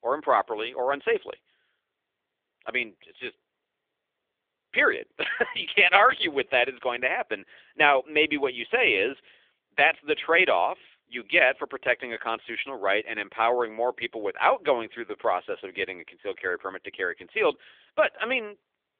or improperly or unsafely. I mean, it's just. Period. you can't argue with that. It's going to happen. Now, maybe what you say is that's the trade off you get for protecting a constitutional right and empowering more people without going through the process of getting a concealed carry permit to carry concealed. But, I mean,